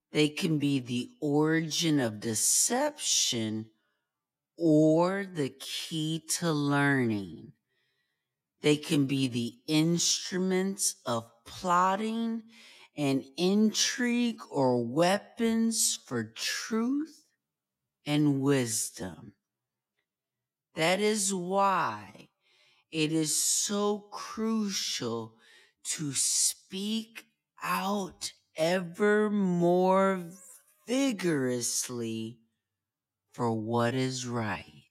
they can be the origin of deception or the key to learning they can be the instruments of plotting and intrigue or weapons for truth and wisdom. That is why it is so crucial to speak out ever more vigorously for what is